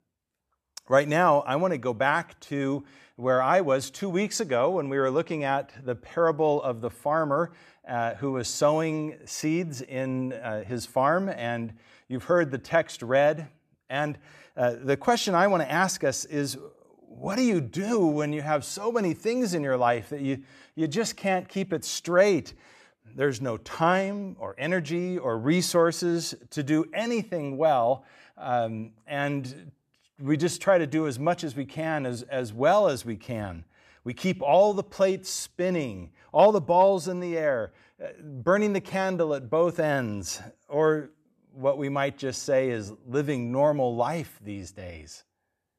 Right now, I want to go back to where I was two weeks ago when we were looking at the parable of the farmer uh, who was sowing seeds in uh, his farm, and you've heard the text read. And uh, the question I want to ask us is: What do you do when you have so many things in your life that you, you just can't keep it straight? There's no time, or energy, or resources to do anything well, um, and. We just try to do as much as we can, as, as well as we can. We keep all the plates spinning, all the balls in the air, burning the candle at both ends, or what we might just say is living normal life these days.